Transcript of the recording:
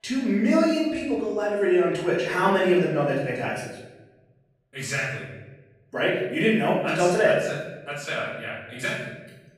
two million people go live every day on Twitch. How many of them know they have to pay taxes? Exactly. Right? You didn't know I'd until s- today. I'd say, I'd say, like, yeah, exactly.